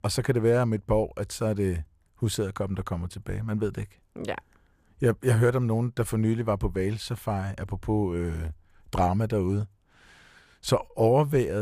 og så kan det være med et at, at så er det husadkoppen, der kommer tilbage. Man ved det ikke. Ja. Jeg, har hørte om nogen, der for nylig var på valsafari, apropos... på uh, drama derude. Så